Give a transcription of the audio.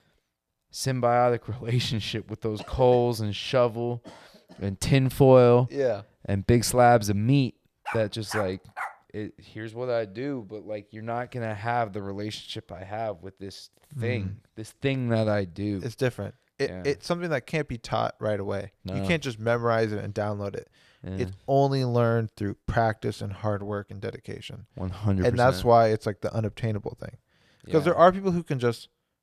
symbiotic relationship with those coals and shovel and tinfoil yeah, and big slabs of meat that just like. It, here's what I do, but like you're not gonna have the relationship I have with this thing, mm. this thing that I do. It's different it, yeah. It's something that can't be taught right away. No. You can't just memorize it and download it. Yeah. It's only learned through practice and hard work and dedication 100 and that's why it's like the unobtainable thing because yeah. there are people who can just